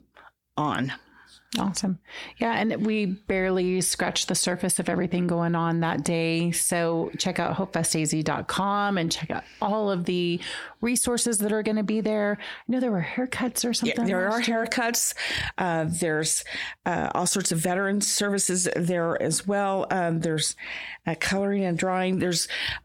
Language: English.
on Awesome. Yeah. And we barely scratched the surface of everything going on that day. So check out HopeFestDaisy.com and check out all of the resources that are going to be there. I know there were haircuts or something. Yeah, there are haircuts. Uh, there's uh, all sorts of veteran services there as well. Um, there's uh, coloring and drawing. There's uh,